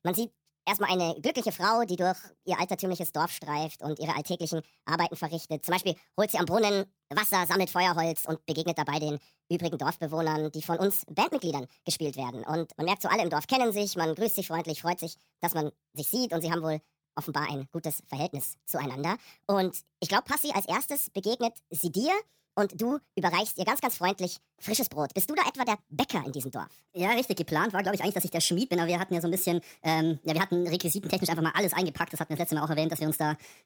Man sieht Erstmal eine glückliche Frau, die durch ihr altertümliches Dorf streift und ihre alltäglichen Arbeiten verrichtet. Zum Beispiel holt sie am Brunnen Wasser, sammelt Feuerholz und begegnet dabei den übrigen Dorfbewohnern, die von uns Bandmitgliedern gespielt werden. Und man merkt, so alle im Dorf kennen sich, man grüßt sich freundlich, freut sich, dass man sich sieht und sie haben wohl offenbar ein gutes Verhältnis zueinander. Und ich glaube, Passi, als erstes begegnet sie dir und du überreichst ihr ganz, ganz freundlich frisches Brot. Bist du da etwa der Bäcker in diesem Dorf? Ja, richtig geplant war, glaube ich, eigentlich, dass ich der Schmied bin, aber wir hatten ja so ein bisschen, ähm, ja wir hatten requisitentechnisch einfach mal alles eingepackt. Das hatten wir das letzte Mal auch erwähnt, dass wir uns da